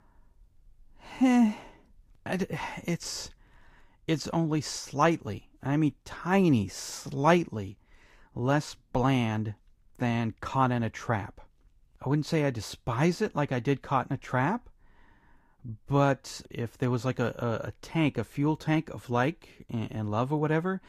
Yeah. It's it's only slightly. I mean tiny, slightly, less bland than caught in a trap. I wouldn't say I despise it like I did caught in a trap, But if there was like a, a, a tank, a fuel tank of like and, and love or whatever,